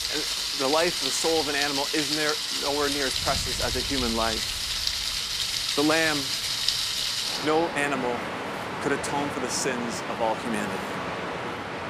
the life, of the soul of an animal, is near nowhere near as precious as a human life. The lamb, no animal could atone for the sins of all humanity.